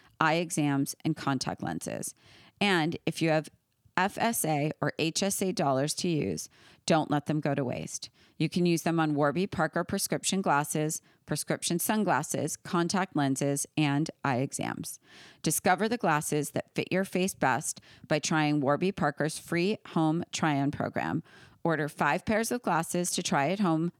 eye exams, and contact lenses. And if you have FSA or HSA dollars to use. Don't let them go to waste. You can use them on Warby Parker prescription glasses, prescription sunglasses, contact lenses, and eye exams. Discover the glasses that fit your face best by trying Warby Parker's free home try-on program. Order five pairs of glasses to try at home